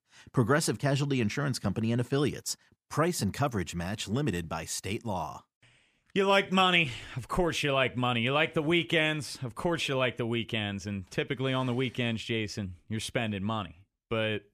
Progressive Casualty Insurance Company and Affiliates. Price and coverage match limited by state law. You like money? Of course you like money. You like the weekends? Of course you like the weekends. And typically on the weekends, Jason, you're spending money. But